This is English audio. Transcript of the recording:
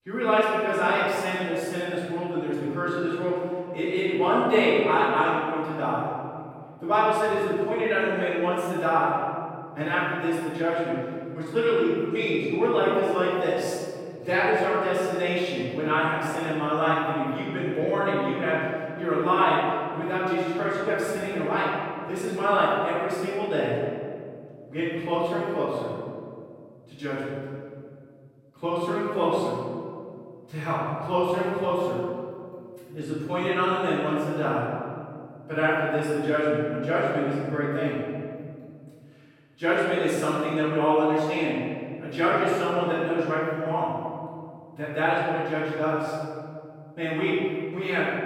You realize because I have sinned and there's sin in this world and there's the curse of this world, it, it, one day I, I am going to die. The Bible said, it is appointed unto men once to die. And after this, the judgment, which literally means your life is like this. That is our destination when I have sin in my life. And if you've been born and you have you're alive without Jesus Christ, you have sin in your life. This is my life. Every single day, I'm getting closer and closer to judgment. Closer and closer to hell. Closer and closer. It is appointed unto men once to die. But after this, the judgment. Now, judgment is a great thing. Judgment is something that we all understand. A judge is someone that knows right from wrong. That, that is what a judge does. Man, we, we have